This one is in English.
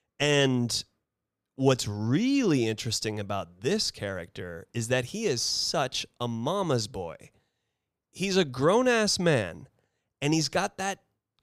and what's really interesting about this character is that he is such a mama's boy he's a grown-ass man and he's got that